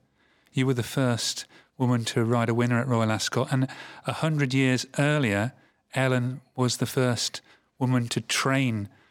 you were the first woman to ride a winner at Royal Ascot. And 100 years earlier, Ellen was the first woman to train